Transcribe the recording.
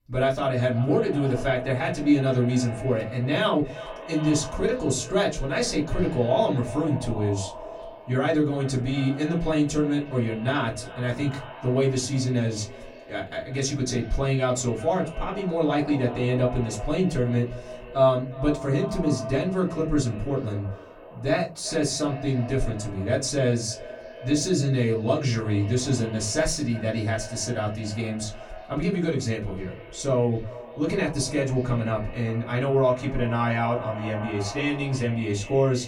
but i thought it had more to do with the fact there had to be another reason for it. and now, in this critical stretch, when i say critical, all i'm referring to is you're either going to be in the playing tournament or you're not. and i think the way the season has, i guess you could say playing out so far, it's probably more likely that they end up in this playing tournament. Um, but for him to miss denver clippers and portland, that says something different to me. That says this isn't a luxury. This is a necessity that he has to sit out these games. I'm gonna give you a good example here. So, looking at the schedule coming up, and I know we're all keeping an eye out on the NBA standings, NBA scores,